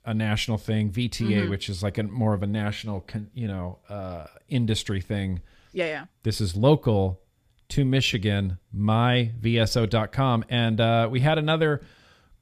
a national thing, VTA, mm-hmm. which is like a more of a national con, you know uh, industry thing. Yeah, yeah. This is local to Michigan, myvso.com. And uh, we had another